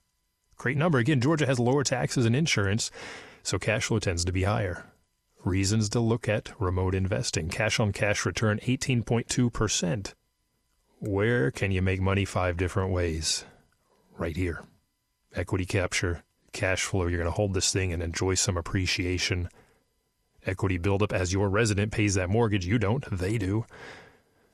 Great number. Again, Georgia has lower taxes and insurance, so cash flow tends to be higher. Reasons to look at remote investing. Cash on cash return, 18.2%. Where can you make money five different ways? Right here. Equity capture, cash flow. You're going to hold this thing and enjoy some appreciation. Equity buildup as your resident pays that mortgage. You don't, they do.